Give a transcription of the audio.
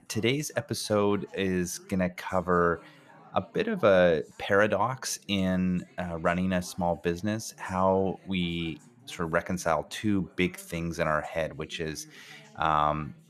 today's episode is going to cover a bit of a paradox in uh, running a small business how we sort of reconcile two big things in our head which is um